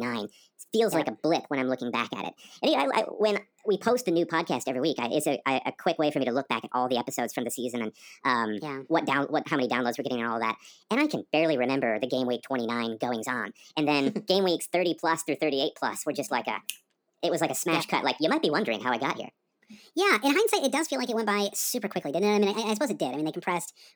feels yep. like a blip when I'm looking back at it. And I, I when we post the new podcast every week. I, it's a, I, a quick way for me to look back at all the episodes from the season and um, yeah, what down, what how many downloads we're getting and all of that. And I can barely remember the game week twenty nine goings on, and then game weeks thirty plus through thirty eight plus were just like a it was like a smash yep. cut. Like you might be wondering how I got here. Yeah, in hindsight, it does feel like it went by super quickly, didn't it? I mean, I, I suppose it did. I mean, they compressed